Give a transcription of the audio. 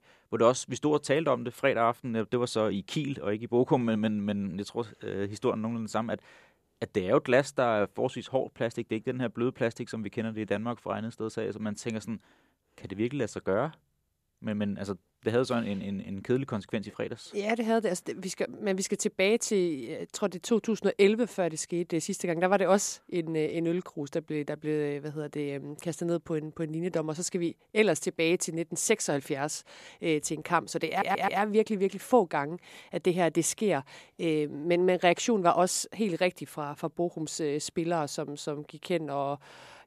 hvor det også, vi stod og talte om det fredag aften, det var så i Kiel og ikke i Bokum, men, men, men jeg tror, historien er nogenlunde den samme, at at det er jo glas, der er forholdsvis hård plastik. Det er ikke den her bløde plastik, som vi kender det i Danmark fra andet sted. Så man tænker sådan, kan det virkelig lade sig gøre? Men, men altså, det havde sådan en, en, en kedelig konsekvens i fredags. Ja, det havde det. Altså, vi skal, men vi skal tilbage til, jeg tror det er 2011, før det skete det sidste gang. Der var det også en, en ølkrus, der blev, der blev, hvad hedder det, kastet ned på en, på en linjedom, Og så skal vi ellers tilbage til 1976 øh, til en kamp. Så det er virkelig, virkelig få gange, at det her, det sker. Æ, men, men reaktionen var også helt rigtig fra, fra Bochums spillere, som, som gik hen og